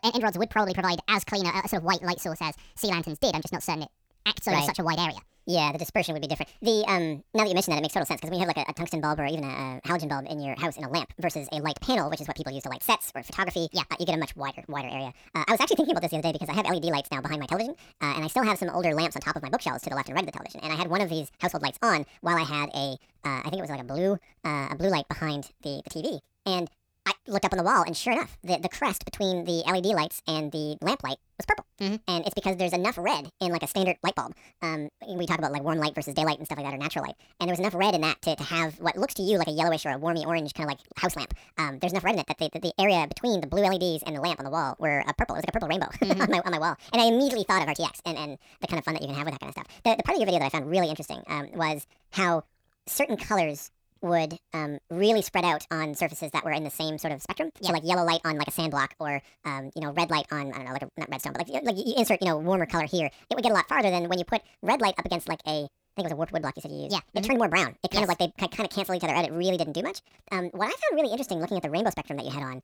end, end rods would probably provide as clean a, a sort of white light source as sea lanterns did. I'm just not certain it acts over right. such a wide area. Yeah, the dispersion would be different. The, um... Now that you mentioned that, it makes total sense because when you have like a, a tungsten bulb or even a, a halogen bulb in your house in a lamp versus a light panel, which is what people use to light sets or photography, yeah. uh, you get a much wider, wider area. Uh, I was actually thinking about this the other day because I have LED lights now behind my television uh, and I still have some older lamps on top of my bookshelves to the left and right of the television. And I had one of these household lights on while I had a, uh, I think it was like a blue, uh, a blue light behind the the TV. And I looked up on the wall and sure enough, the, the crest between the LED lights and the lamp light was purple. Mm-hmm. And it's because there's enough red in like a standard light bulb. Um, we talk about like warm light versus daylight and stuff like that or natural light. And there was enough red in that to to have what looks to you like a yellowish or a warmy orange kind of like house lamp. Um, there's enough red in it that the, the the area between the blue LEDs and the lamp on the wall were a purple. It was like a purple rainbow mm-hmm. on my on my wall, and I immediately thought of RTX and and the kind of fun that you can have with that kind of stuff. The the part of your video that I found really interesting um, was how certain colors would um, really spread out on surfaces that were in the same sort of spectrum. Yeah. So like yellow light on like a sand block or um, you know, red light on—I don't know, like a not redstone, but like you know, like you insert, you know, warmer color here, it would get a lot farther than when you put red light up against like a. I think it was a warped wood block. You said you used. Yeah. Mm-hmm. It turned more brown. It kind yes. of like they kind of cancel each other out. It really didn't do much. Um, What I found really interesting looking at the rainbow spectrum that you had on